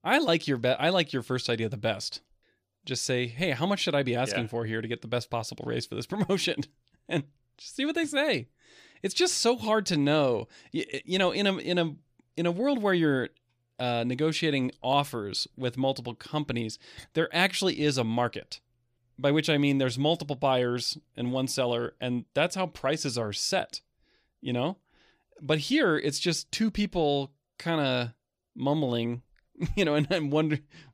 I like your be- I like your first idea the best. Just say, "Hey, how much should I be asking yeah. for here to get the best possible raise for this promotion?" And just see what they say. It's just so hard to know. You, you know, in a, in, a, in a world where you're uh, negotiating offers with multiple companies, there actually is a market by which I mean there's multiple buyers and one seller, and that's how prices are set, you know? But here, it's just two people kind of mumbling you know and i'm